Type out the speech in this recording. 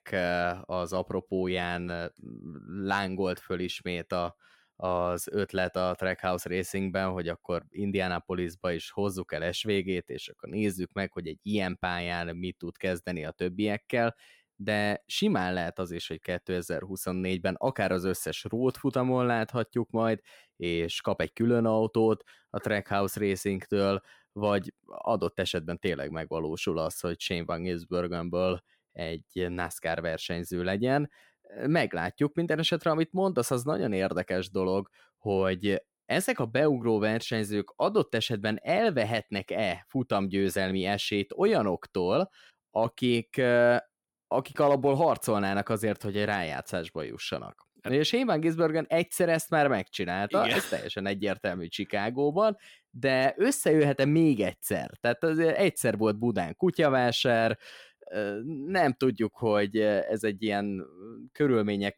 az apropóján lángolt föl ismét a, az ötlet a Trackhouse Racingben, hogy akkor Indianapolisba is hozzuk el esvégét, és akkor nézzük meg, hogy egy ilyen pályán mit tud kezdeni a többiekkel de simán lehet az is, hogy 2024-ben akár az összes road futamon láthatjuk majd, és kap egy külön autót a Trackhouse Racing-től, vagy adott esetben tényleg megvalósul az, hogy Shane Van egy NASCAR versenyző legyen. Meglátjuk minden esetre, amit mondasz, az nagyon érdekes dolog, hogy ezek a beugró versenyzők adott esetben elvehetnek-e futamgyőzelmi esét olyanoktól, akik akik alapból harcolnának azért, hogy egy rájátszásba jussanak. Hát. És Heyman Gisbergen egyszer ezt már megcsinálta, Igen. ez teljesen egyértelmű Csikágóban, de összejöhet még egyszer? Tehát azért egyszer volt Budán kutyavásár, nem tudjuk, hogy ez egy ilyen körülmények